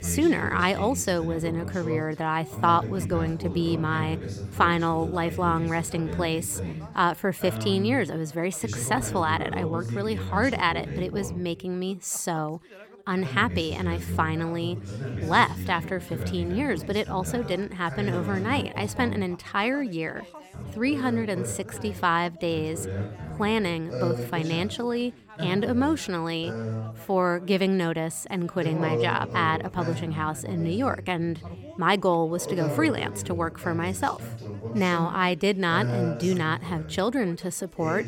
sooner. I also was in a career that I thought was going to be my final lifelong resting place. Uh, for 15 years, I was very successful at it. I worked really hard at it, but it was making me so unhappy. And I finally left after 15 years. But it also didn't happen overnight. I spent an entire year, 365 days, planning both financially and emotionally for giving notice and quitting my job at a publishing house in New York. And my goal was to go freelance to work for myself. Now, I did not and do not have children to support,